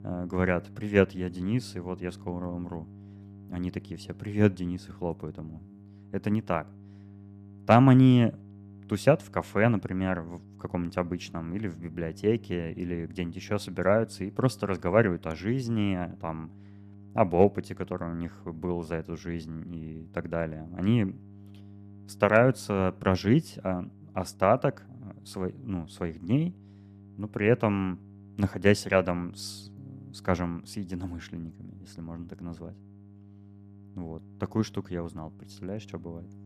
говорят, привет, я Денис, и вот я скоро умру. Они такие все привет, Денис, и хлопают ему. Это не так. Там они тусят в кафе, например, в каком-нибудь обычном, или в библиотеке, или где-нибудь еще собираются, и просто разговаривают о жизни там. Об опыте, который у них был за эту жизнь и так далее. Они стараются прожить остаток свой, ну, своих дней, но при этом находясь рядом с, скажем, с единомышленниками, если можно так назвать. Вот. Такую штуку я узнал. Представляешь, что бывает.